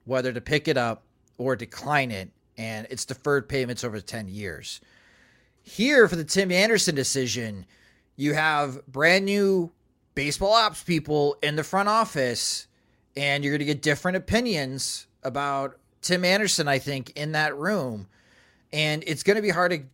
whether to pick it up or decline it, and it's deferred payments over ten years here for the Tim Anderson decision you have brand new baseball ops people in the front office and you're going to get different opinions about Tim Anderson I think in that room and it's going to be hard to